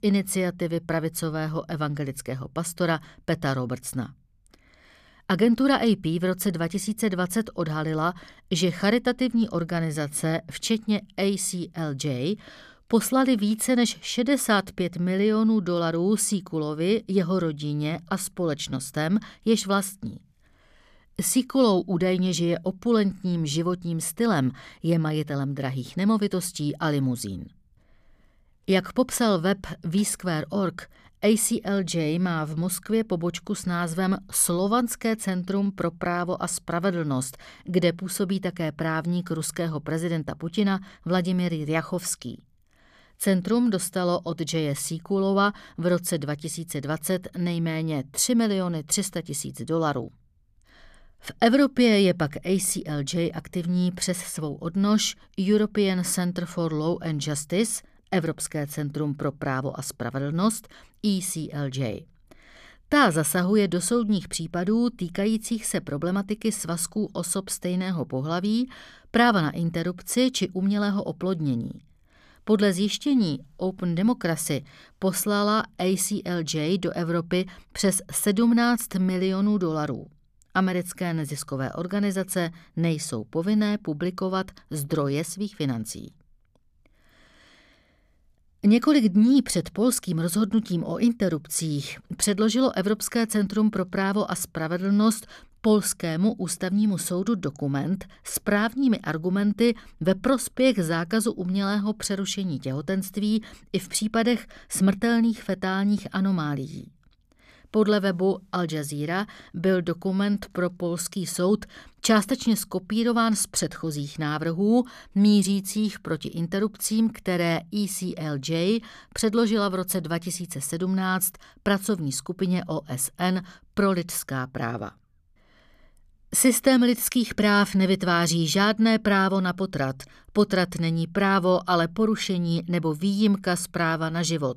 iniciativy pravicového evangelického pastora Petra Robertsna. Agentura AP v roce 2020 odhalila, že charitativní organizace, včetně ACLJ, poslali více než 65 milionů dolarů Sikulovi, jeho rodině a společnostem, jež vlastní. Sikulou údajně žije opulentním životním stylem, je majitelem drahých nemovitostí a limuzín. Jak popsal web vsquare.org, ACLJ má v Moskvě pobočku s názvem Slovanské centrum pro právo a spravedlnost, kde působí také právník ruského prezidenta Putina Vladimír Jachovský. Centrum dostalo od J. Kulova v roce 2020 nejméně 3 miliony 300 tisíc dolarů. V Evropě je pak ACLJ aktivní přes svou odnož European Center for Law and Justice – Evropské centrum pro právo a spravedlnost, ECLJ. Ta zasahuje do soudních případů týkajících se problematiky svazků osob stejného pohlaví, práva na interrupci či umělého oplodnění. Podle zjištění Open Democracy poslala ACLJ do Evropy přes 17 milionů dolarů. Americké neziskové organizace nejsou povinné publikovat zdroje svých financí. Několik dní před polským rozhodnutím o interrupcích předložilo Evropské centrum pro právo a spravedlnost Polskému ústavnímu soudu dokument s právními argumenty ve prospěch zákazu umělého přerušení těhotenství i v případech smrtelných fetálních anomálií. Podle webu Al Jazeera byl dokument pro Polský soud částečně skopírován z předchozích návrhů mířících proti interrupcím, které ECLJ předložila v roce 2017 pracovní skupině OSN pro lidská práva. Systém lidských práv nevytváří žádné právo na potrat. Potrat není právo, ale porušení nebo výjimka z práva na